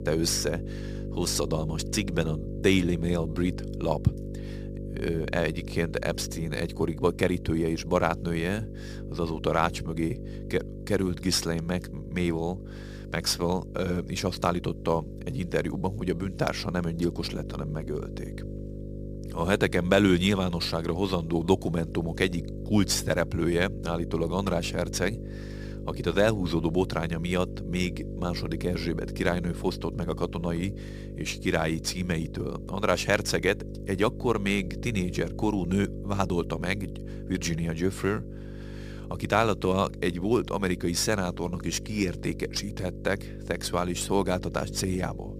össze hosszadalmas cikkben a Daily Mail Brit lap egyiként Epstein egykorig kerítője és barátnője, az azóta rács mögé került Ghislaine Mac Maxwell, és azt állította egy interjúban, hogy a büntársa nem öngyilkos lett, hanem megölték. A heteken belül nyilvánosságra hozandó dokumentumok egyik kulcs szereplője, állítólag András Herceg, akit az elhúzódó botránya miatt még második Erzsébet királynő fosztott meg a katonai és királyi címeitől. András Herceget egy akkor még tinédzser korú nő vádolta meg, Virginia Jeffrey, akit állata egy volt amerikai szenátornak is kiértékesíthettek szexuális szolgáltatás céljából.